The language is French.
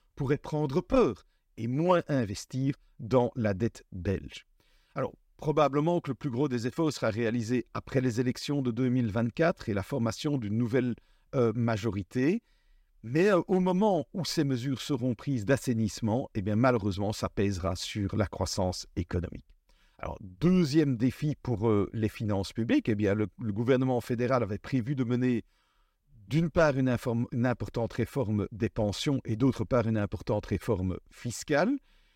pourraient prendre peur et moins investir dans la dette belge. Alors, probablement que le plus gros des efforts sera réalisé après les élections de 2024 et la formation d'une nouvelle euh, majorité. Mais euh, au moment où ces mesures seront prises d'assainissement, eh bien, malheureusement, ça pèsera sur la croissance économique. Alors, deuxième défi pour euh, les finances publiques, eh bien, le, le gouvernement fédéral avait prévu de mener, d'une part, une, informe, une importante réforme des pensions et d'autre part, une importante réforme fiscale.